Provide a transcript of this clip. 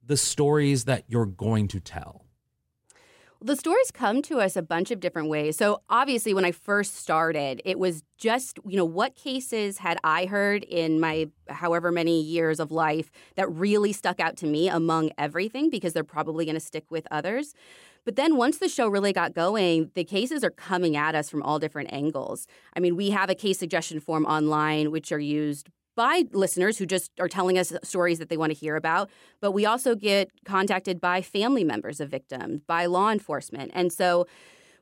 the stories that you're going to tell? The stories come to us a bunch of different ways. So obviously when I first started, it was just, you know, what cases had I heard in my however many years of life that really stuck out to me among everything because they're probably going to stick with others. But then once the show really got going, the cases are coming at us from all different angles. I mean, we have a case suggestion form online which are used by listeners who just are telling us stories that they want to hear about, but we also get contacted by family members of victims, by law enforcement. And so